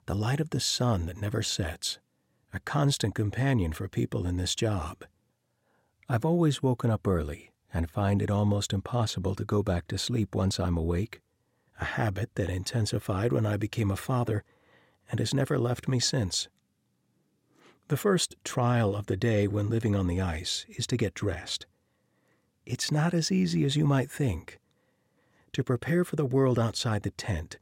the light of the sun that never sets, a constant companion for people in this job. I've always woken up early and find it almost impossible to go back to sleep once I'm awake, a habit that intensified when I became a father and has never left me since. The first trial of the day when living on the ice is to get dressed. It's not as easy as you might think. To prepare for the world outside the tent,